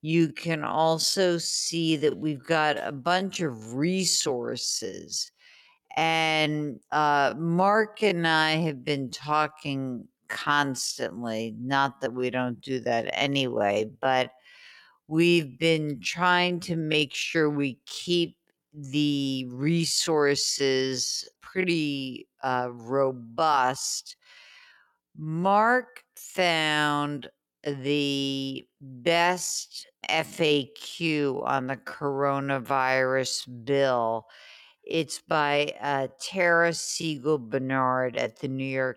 You can also see that we've got a bunch of resources. And uh, Mark and I have been talking constantly, not that we don't do that anyway, but we've been trying to make sure we keep the resources pretty uh, robust. Mark found the best FAQ on the coronavirus bill. It's by uh, Tara Siegel Bernard at the New